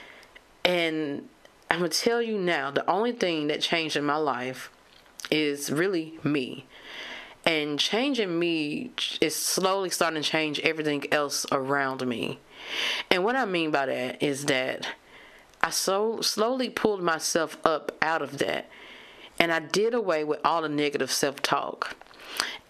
And I'm gonna tell you now, the only thing that changed in my life is really me, and changing me is slowly starting to change everything else around me. And what I mean by that is that. I so slowly pulled myself up out of that, and I did away with all the negative self-talk